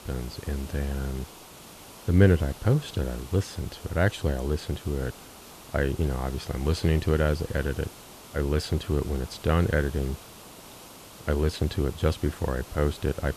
and then the minute I post it, I listen to it. Actually, I listen to it. I you know obviously I'm listening to it as I edit it I listen to it when it's done editing I listen to it just before I post it I